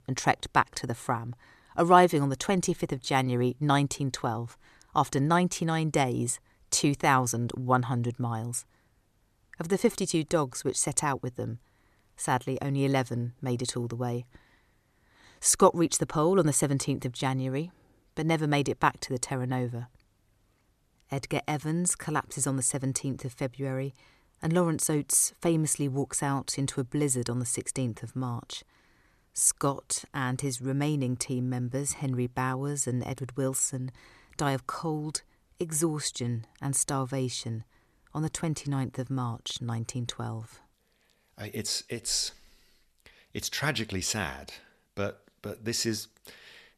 and trekked back to the Fram, arriving on the 25th of January 1912, after 99 days, 2,100 miles. Of the 52 dogs which set out with them, sadly only 11 made it all the way. Scott reached the Pole on the 17th of January, but never made it back to the Terra Nova. Edgar Evans collapses on the 17th of February and lawrence oates famously walks out into a blizzard on the 16th of march scott and his remaining team members henry bowers and edward wilson die of cold exhaustion and starvation on the 29th of march 1912. it's, it's, it's tragically sad but, but this is